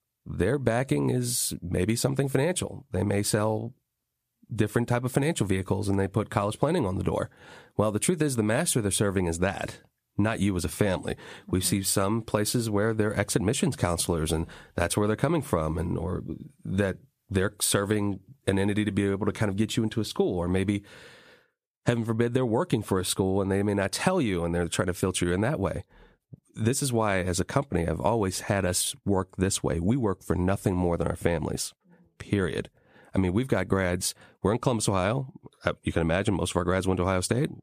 their backing is maybe something financial. They may sell different type of financial vehicles and they put college planning on the door. Well, the truth is, the master they're serving is that. Not you as a family. We okay. see some places where they're ex admissions counselors and that's where they're coming from and or that they're serving an entity to be able to kind of get you into a school, or maybe heaven forbid they're working for a school and they may not tell you and they're trying to filter you in that way. This is why as a company I've always had us work this way. We work for nothing more than our families. Period. I mean we've got grads we're in Columbus, Ohio. Uh, you can imagine most of our grads went to Ohio State.